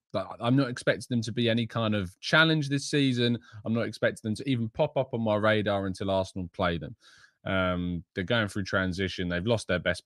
i'm not expecting them to be any kind of challenge this season i'm not expecting them to even pop up on my radar until arsenal play them um, they're going through transition they've lost their best